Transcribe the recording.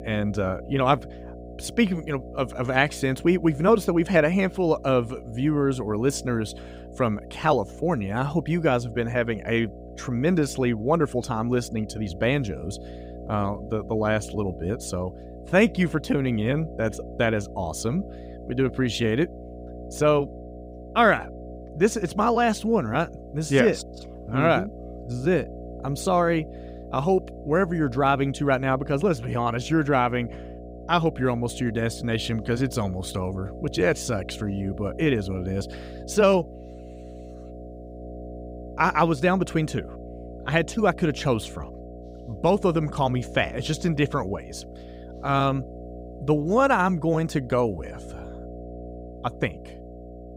and uh, you know I've Speaking, you know, of, of accents, we have noticed that we've had a handful of viewers or listeners from California. I hope you guys have been having a tremendously wonderful time listening to these banjos uh, the the last little bit. So, thank you for tuning in. That's that is awesome. We do appreciate it. So, all right, this it's my last one, right? This is yes. it. Mm-hmm. All right, this is it. I'm sorry. I hope wherever you're driving to right now, because let's be honest, you're driving i hope you're almost to your destination because it's almost over which that sucks for you but it is what it is so i, I was down between two i had two i could have chose from both of them call me fat it's just in different ways um, the one i'm going to go with i think